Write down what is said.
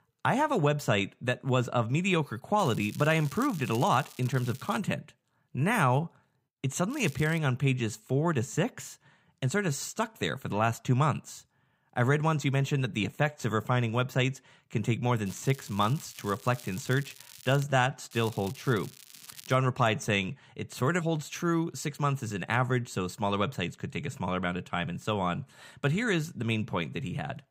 i have a website that was of mediocre quality but i improved it a lot in terms of content now it's suddenly appearing on pages four to six and sort of stuck there for the last two months I read once you mentioned that the effects of refining websites can take more than 6 months to reflect in search. Does that still hold true? John replied saying, "It sort of holds true. 6 months is an average, so smaller websites could take a smaller amount of time and so on. But here is the main point that he had.